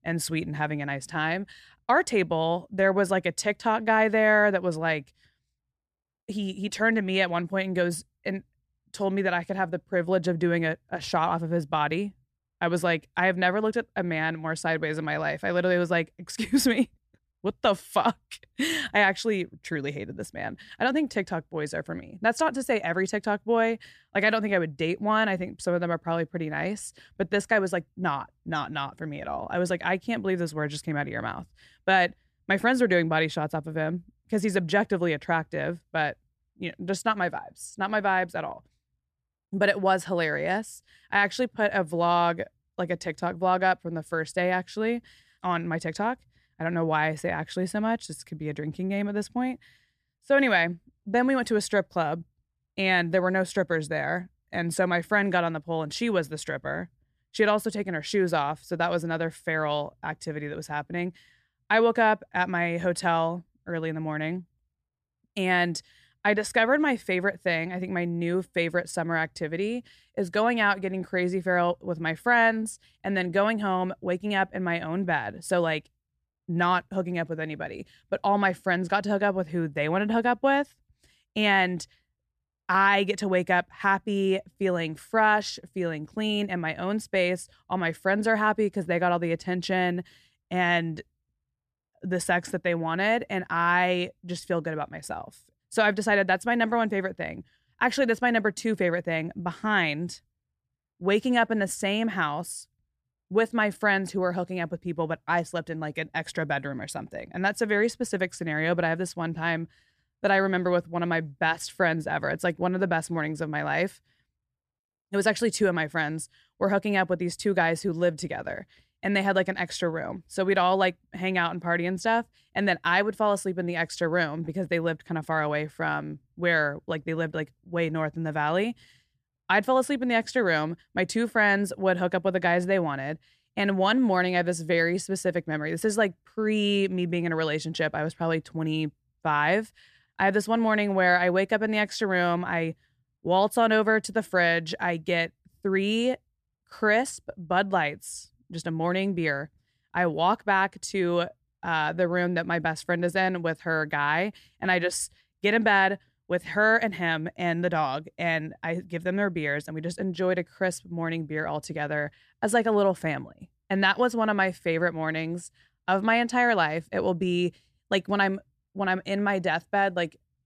and sweet and having a nice time. Our table, there was like a TikTok guy there that was like, he he turned to me at one point and goes. And told me that I could have the privilege of doing a, a shot off of his body. I was like, I have never looked at a man more sideways in my life. I literally was like, Excuse me, what the fuck? I actually truly hated this man. I don't think TikTok boys are for me. That's not to say every TikTok boy. Like, I don't think I would date one. I think some of them are probably pretty nice, but this guy was like, not, not, not for me at all. I was like, I can't believe this word just came out of your mouth. But my friends were doing body shots off of him because he's objectively attractive, but you know, just not my vibes. Not my vibes at all. But it was hilarious. I actually put a vlog like a TikTok vlog up from the first day actually on my TikTok. I don't know why I say actually so much. This could be a drinking game at this point. So anyway, then we went to a strip club and there were no strippers there and so my friend got on the pole and she was the stripper. She had also taken her shoes off, so that was another feral activity that was happening. I woke up at my hotel early in the morning and I discovered my favorite thing. I think my new favorite summer activity is going out, getting crazy feral with my friends, and then going home, waking up in my own bed. So, like, not hooking up with anybody, but all my friends got to hook up with who they wanted to hook up with. And I get to wake up happy, feeling fresh, feeling clean in my own space. All my friends are happy because they got all the attention and the sex that they wanted. And I just feel good about myself so i've decided that's my number one favorite thing actually that's my number two favorite thing behind waking up in the same house with my friends who were hooking up with people but i slept in like an extra bedroom or something and that's a very specific scenario but i have this one time that i remember with one of my best friends ever it's like one of the best mornings of my life it was actually two of my friends were hooking up with these two guys who lived together and they had like an extra room. So we'd all like hang out and party and stuff. And then I would fall asleep in the extra room because they lived kind of far away from where like they lived like way north in the valley. I'd fall asleep in the extra room. My two friends would hook up with the guys they wanted. And one morning, I have this very specific memory. This is like pre me being in a relationship. I was probably 25. I have this one morning where I wake up in the extra room, I waltz on over to the fridge, I get three crisp Bud Lights. Just a morning beer. I walk back to uh, the room that my best friend is in with her guy, and I just get in bed with her and him and the dog, and I give them their beers, and we just enjoyed a crisp morning beer all together as like a little family. And that was one of my favorite mornings of my entire life. It will be like when I'm when I'm in my deathbed, like